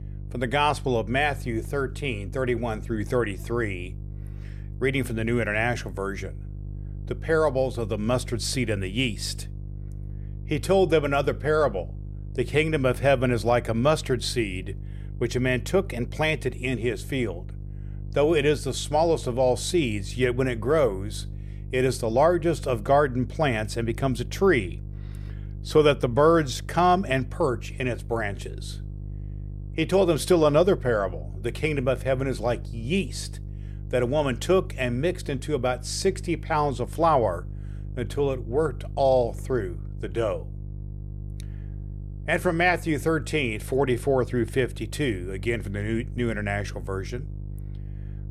from the Gospel of Matthew thirteen, thirty-one through thirty-three, reading from the New International Version, the parables of the mustard seed and the yeast. He told them another parable. The kingdom of heaven is like a mustard seed which a man took and planted in his field. Though it is the smallest of all seeds, yet when it grows, it is the largest of garden plants and becomes a tree, so that the birds come and perch in its branches. He told them still another parable. The kingdom of heaven is like yeast that a woman took and mixed into about 60 pounds of flour until it worked all through the dough. And from Matthew 13, 44 through 52, again from the New International Version,